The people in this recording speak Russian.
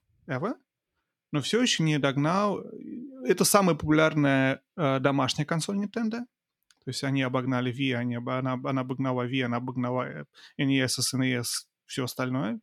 ever. Но все еще не догнал. Это самая популярная э, домашняя консоль Nintendo. То есть они обогнали Wii, они об... она, она обогнала Wii, она обогнала NES, SNES, все остальное.